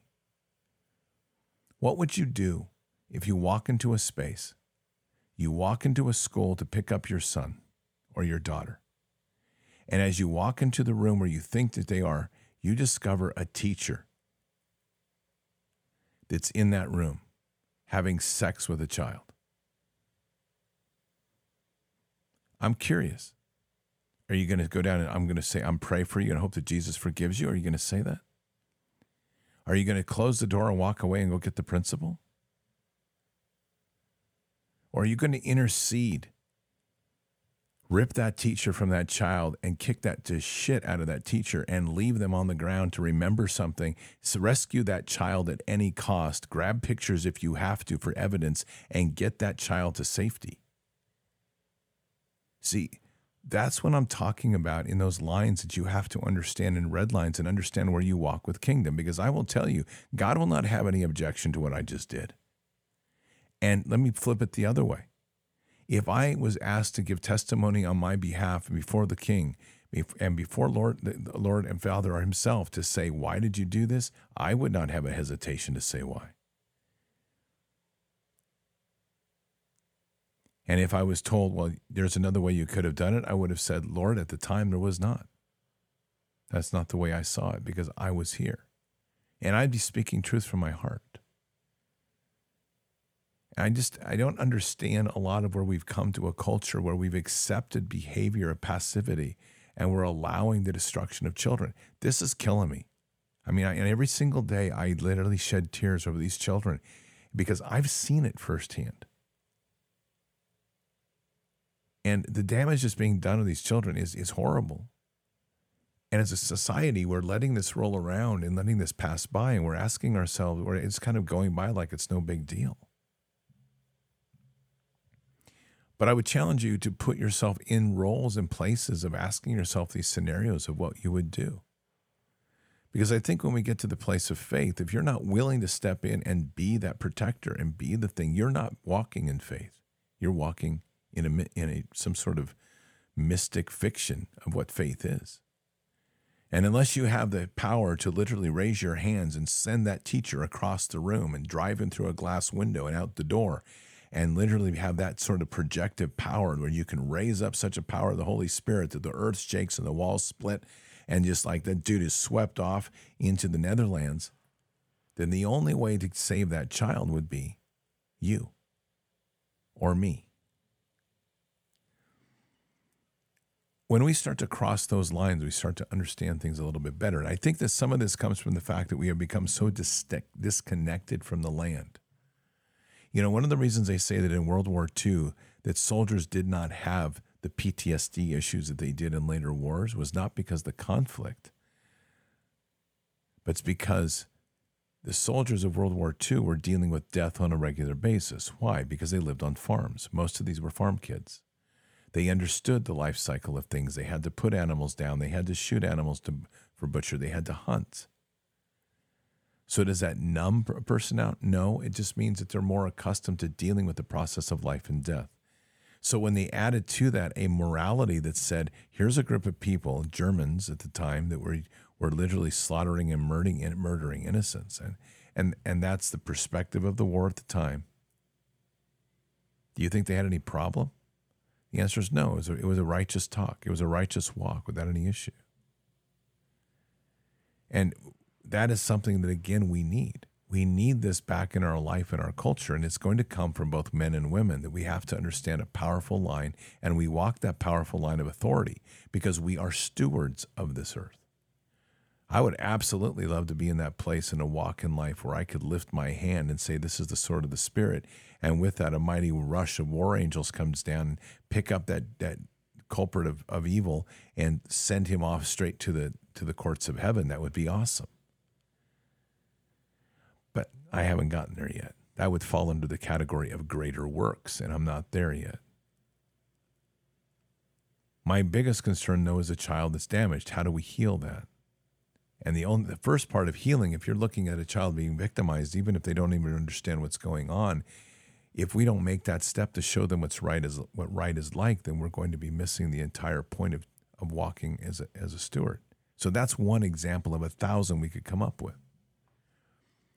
What would you do? If you walk into a space, you walk into a school to pick up your son or your daughter, and as you walk into the room where you think that they are, you discover a teacher that's in that room having sex with a child. I'm curious, are you going to go down and I'm going to say I'm pray for you and hope that Jesus forgives you? Are you going to say that? Are you going to close the door and walk away and go get the principal? Or are you going to intercede, rip that teacher from that child, and kick that to shit out of that teacher, and leave them on the ground to remember something? So rescue that child at any cost. Grab pictures if you have to for evidence, and get that child to safety. See, that's what I'm talking about in those lines that you have to understand in red lines and understand where you walk with kingdom. Because I will tell you, God will not have any objection to what I just did and let me flip it the other way if i was asked to give testimony on my behalf before the king and before lord the lord and father or himself to say why did you do this i would not have a hesitation to say why and if i was told well there's another way you could have done it i would have said lord at the time there was not that's not the way i saw it because i was here and i'd be speaking truth from my heart I just I don't understand a lot of where we've come to a culture where we've accepted behavior of passivity and we're allowing the destruction of children. This is killing me. I mean, I, and every single day I literally shed tears over these children because I've seen it firsthand. And the damage that's being done to these children is is horrible. And as a society, we're letting this roll around and letting this pass by, and we're asking ourselves, "Where it's kind of going by like it's no big deal." but i would challenge you to put yourself in roles and places of asking yourself these scenarios of what you would do because i think when we get to the place of faith if you're not willing to step in and be that protector and be the thing you're not walking in faith you're walking in a in a, some sort of mystic fiction of what faith is and unless you have the power to literally raise your hands and send that teacher across the room and drive him through a glass window and out the door and literally have that sort of projective power, where you can raise up such a power of the Holy Spirit that the earth shakes and the walls split, and just like the dude is swept off into the Netherlands, then the only way to save that child would be you or me. When we start to cross those lines, we start to understand things a little bit better. And I think that some of this comes from the fact that we have become so disconnected from the land. You know, one of the reasons they say that in World War II, that soldiers did not have the PTSD issues that they did in later wars was not because of the conflict, but it's because the soldiers of World War II were dealing with death on a regular basis. Why? Because they lived on farms. Most of these were farm kids. They understood the life cycle of things. They had to put animals down. They had to shoot animals to, for butcher. They had to hunt. So does that numb a person out? No, it just means that they're more accustomed to dealing with the process of life and death. So when they added to that a morality that said, "Here's a group of people, Germans at the time, that were were literally slaughtering and murdering murdering innocents," and and and that's the perspective of the war at the time. Do you think they had any problem? The answer is no. It was a righteous talk. It was a righteous walk without any issue. And. That is something that again we need. We need this back in our life and our culture. And it's going to come from both men and women that we have to understand a powerful line and we walk that powerful line of authority because we are stewards of this earth. I would absolutely love to be in that place and a walk in life where I could lift my hand and say, This is the sword of the spirit. And with that a mighty rush of war angels comes down and pick up that that culprit of, of evil and send him off straight to the to the courts of heaven. That would be awesome. I haven't gotten there yet. That would fall under the category of greater works, and I'm not there yet. My biggest concern, though, is a child that's damaged. How do we heal that? And the only, the first part of healing, if you're looking at a child being victimized, even if they don't even understand what's going on, if we don't make that step to show them what's right is what right is like, then we're going to be missing the entire point of of walking as a, as a steward. So that's one example of a thousand we could come up with